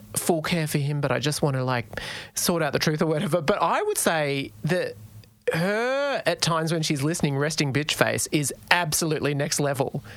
full care for him. But I just want to like sort out the truth or whatever. But I would say that her at times when she's listening, resting bitch face, is absolutely next level.